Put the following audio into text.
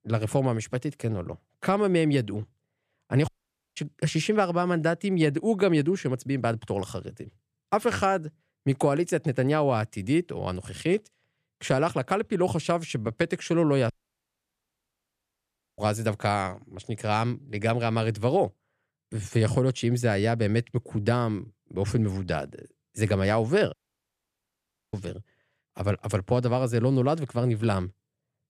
לרפורמה המשפטית, כן או לא. כמה מהם ידעו? אני יכול שה-64 מנדטים ידעו גם ידעו שהם מצביעים בעד פטור לחרדים. אף אחד מקואליציית נתניהו העתידית, או הנוכחית, כשהלך לקלפי לא חשב שבפתק שלו לא יעשו לכאורה זה דווקא, מה שנקרא, לגמרי אמר את דברו. ויכול להיות שאם זה היה באמת מקודם באופן מבודד. זה גם היה עובר, עובר. אבל, אבל פה הדבר הזה לא נולד וכבר נבלם.